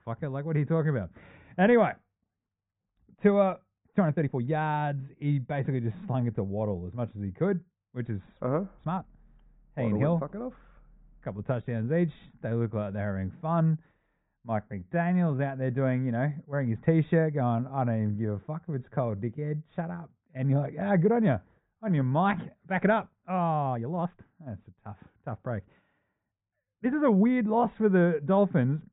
like, what are you talking about? Anyway, Tua, 234 yards. He basically just slung it to waddle as much as he could, which is uh-huh. smart. Hayden hey Hill, fuck it off. a couple of touchdowns each. They look like they're having fun. Mike McDaniel's out there doing, you know, wearing his t shirt, going, I don't even give a fuck if it's cold, dickhead, shut up. And you're like, ah, good on you, on your mic. back it up. Oh, you lost. That's a tough, tough break. This is a weird loss for the Dolphins